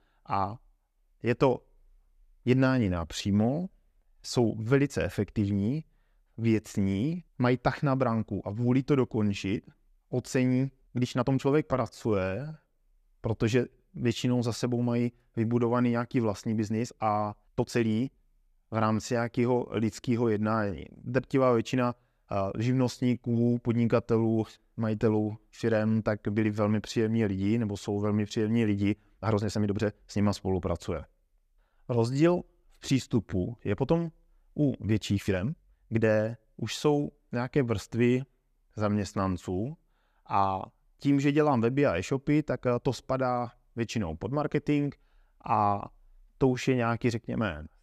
a je to jednání napřímo, jsou velice efektivní, věcní, mají tah na bránku a vůli to dokončit. ocení, když na tom člověk pracuje, protože většinou za sebou mají vybudovaný nějaký vlastní biznis a to celý v rámci nějakého lidského jednání. Drtivá většina živnostníků, podnikatelů, majitelů, firm, tak byli velmi příjemní lidi, nebo jsou velmi příjemní lidi a hrozně se mi dobře s nima spolupracuje. Rozdíl v přístupu je potom u větších firm, kde už jsou nějaké vrstvy zaměstnanců a tím, že dělám weby a e-shopy, tak to spadá většinou pod marketing a to už je nějaký, řekněme,